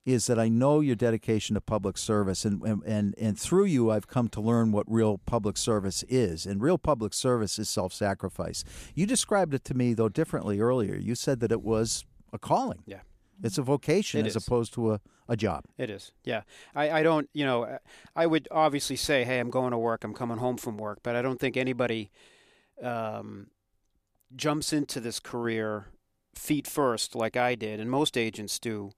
is that I know your dedication to public service, and, and and and through you, I've come to learn what real public service is. And real public service is self-sacrifice. You described it to me though differently earlier. You said that it was a calling. Yeah, it's a vocation it as is. opposed to a, a job. It is. Yeah, I I don't you know I would obviously say, hey, I'm going to work. I'm coming home from work. But I don't think anybody. Um, jumps into this career, feet first, like I did, and most agents do.